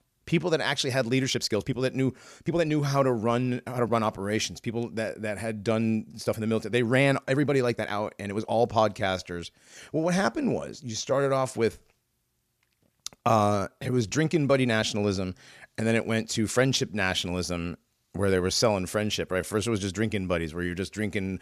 People that actually had leadership skills, people that knew, people that knew how to run, how to run operations, people that, that had done stuff in the military—they the, ran everybody like that out, and it was all podcasters. Well, what happened was you started off with uh, it was drinking buddy nationalism, and then it went to friendship nationalism, where they were selling friendship. Right, first it was just drinking buddies, where you're just drinking,